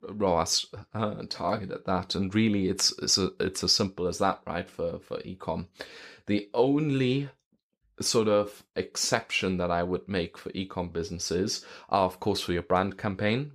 ROAS uh, target at that. And really, it's it's a, it's as simple as that, right? For for ecom, the only. Sort of exception that I would make for ecom businesses are of course for your brand campaign.